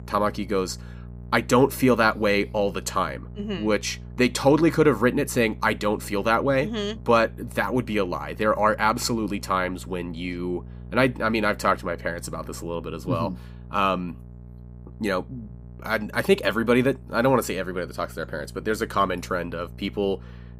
Tamaki goes, "I don't feel that way all the time." Mm-hmm. Which they totally could have written it saying, "I don't feel that way," mm-hmm. but that would be a lie. There are absolutely times when you and I—I I mean, I've talked to my parents about this a little bit as well. Mm-hmm. Um, you know, I, I think everybody that I don't want to say everybody that talks to their parents, but there's a common trend of people